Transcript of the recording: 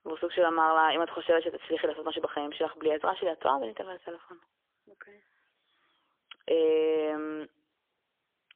והוא סוג של אמר לה, אם את חושבת שתצליחי לעשות משהו בחיים שלך בלי עזרה שלי, את טועה וניתן לה טלפון. Okay. Um,